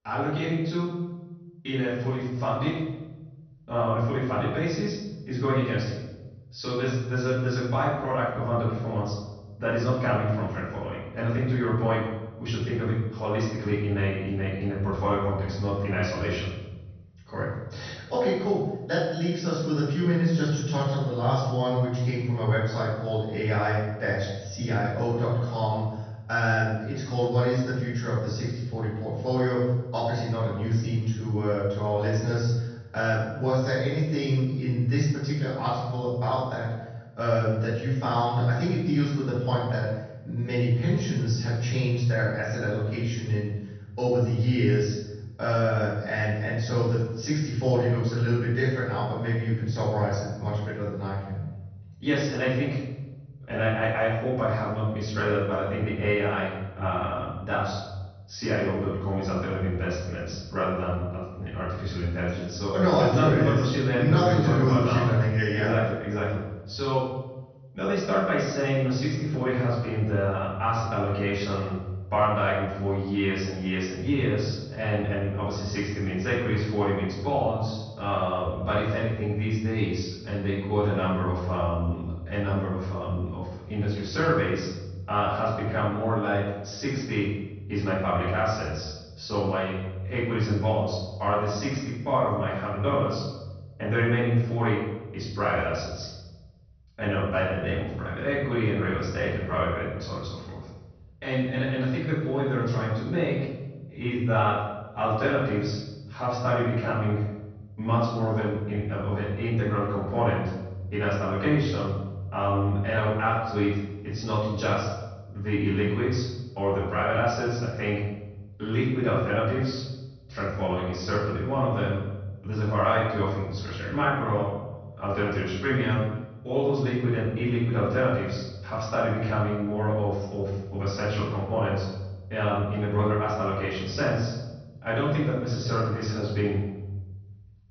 allocating to in a fully funded, uh, on a fully funded basis is going against you. so there's, there's, a, there's a byproduct of underperformance that is not coming from trend following. and i think to your point, we should think of it holistically in a, in a, in a portfolio context, not in isolation. Correct. Okay, cool. That leaves us with a few minutes just to touch on the last one, which came from a website called AI-CIO.com. Um, it's called "What Is the Future of the 6040 Portfolio?" Obviously, not a new theme to uh, to our listeners. Um, was there anything in this particular article about that um, that you found? I think it deals with the point that many pensions have changed their asset allocation in over the years. Uh, and and so the 6040 looks a little bit different now but maybe you can summarize it much better than i can yes and i think and i, I hope i have not misread that but i think the ai uh, dash cio.com is alternative investments rather than artificial intelligence so oh, no it's not sure it about is. machine learning yeah exactly exactly so you no know, they start by saying you know 6040 has been the asset allocation paradigm for years and years and years and, and obviously 60 means equities 40 means bonds uh, but if anything these days and they quote a number of um, a number of, um, of industry surveys uh, has become more like 60 is my public assets. so my equities and bonds are the 60 part of my hundred dollars and the remaining 40 is private assets I know uh, by the name of private equity and real estate and private credit and so on and so forth. And, and, and I think the point they are trying to make is that alternatives have started becoming much more of an, in, of an integral component in asset allocation. Um, and I would add to it: it's not just the illiquids or the private assets. I think liquid alternatives trend following is certainly one of them. But there's a variety of in discretionary macro alternatives premium. All those liquid and illiquid alternatives have started becoming more of of, of essential components um, in a broader asset allocation sense. I don't think that necessarily this has been